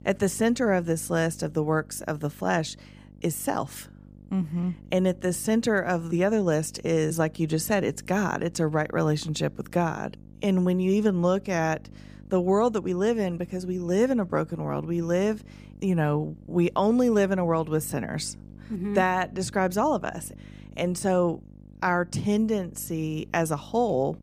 at the center of this list of the works of the flesh is self. Mm -hmm. And at the center of the other list is, like you just said, it's God. It's a right relationship with God. And when you even look at the world that we live in, because we live in a broken world, we live, you know, we only live in a world with sinners. Mm -hmm. That describes all of us. And so our tendency as a whole,